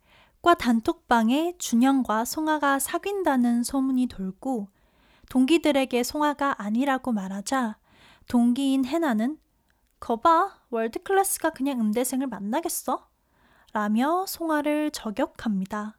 과 단톡방에 준영과 송아가 사귄다는 소문이 돌고, 동기들에게 송아가 아니라고 말하자, 동기인 혜나는, 거봐, 월드클래스가 그냥 음대생을 만나겠어? 라며 송아를 저격합니다.